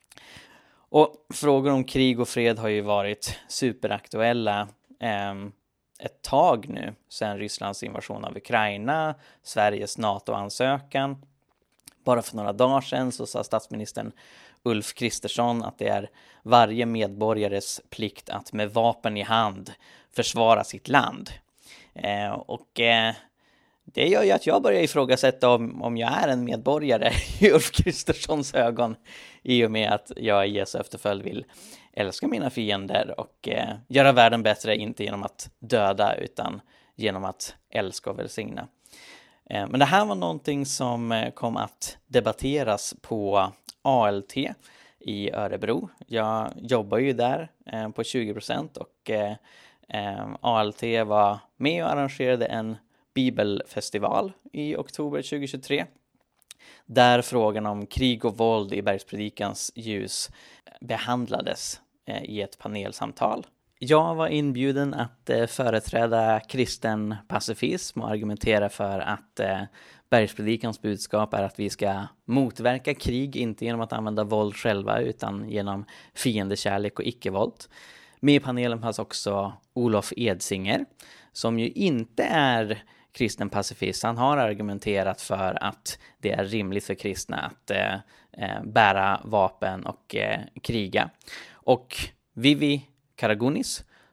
Och frågor om krig och fred har ju varit superaktuella eh, ett tag nu sedan Rysslands invasion av Ukraina, Sveriges NATO-ansökan. Bara för några dagar sen sa statsministern Ulf Kristersson, att det är varje medborgares plikt att med vapen i hand försvara sitt land. Eh, och eh, det gör ju att jag börjar ifrågasätta om, om jag är en medborgare i Ulf Kristerssons ögon i och med att jag i Jesu efterföljd vill älska mina fiender och eh, göra världen bättre, inte genom att döda utan genom att älska och välsigna. Eh, men det här var någonting som kom att debatteras på ALT i Örebro. Jag jobbar ju där eh, på 20% och eh, ALT var med och arrangerade en bibelfestival i oktober 2023 där frågan om krig och våld i Bergspredikans ljus behandlades eh, i ett panelsamtal. Jag var inbjuden att eh, företräda kristen pacifism och argumentera för att eh, Bergspredikans budskap är att vi ska motverka krig, inte genom att använda våld själva, utan genom fiendekärlek och icke-våld. Med i panelen fanns också Olof Edsinger, som ju inte är kristen pacifist. Han har argumenterat för att det är rimligt för kristna att eh, bära vapen och eh, kriga. Och Vivi Karagonis,